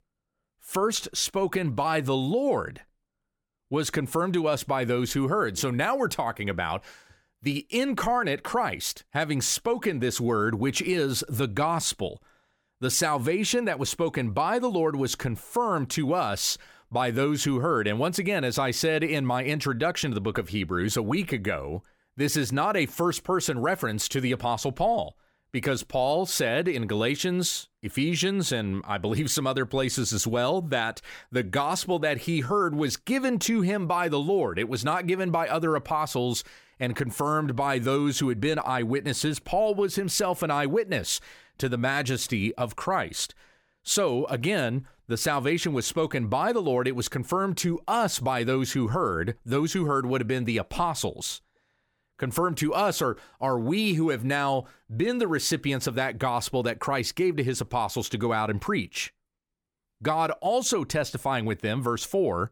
first spoken by the Lord, was confirmed to us by those who heard. So now we're talking about the incarnate Christ having spoken this word, which is the gospel. The salvation that was spoken by the Lord was confirmed to us by those who heard. And once again, as I said in my introduction to the book of Hebrews a week ago, this is not a first person reference to the Apostle Paul. Because Paul said in Galatians, Ephesians, and I believe some other places as well, that the gospel that he heard was given to him by the Lord. It was not given by other apostles and confirmed by those who had been eyewitnesses. Paul was himself an eyewitness to the majesty of Christ. So, again, the salvation was spoken by the Lord. It was confirmed to us by those who heard. Those who heard would have been the apostles. Confirmed to us, or are, are we who have now been the recipients of that gospel that Christ gave to his apostles to go out and preach? God also testifying with them, verse 4,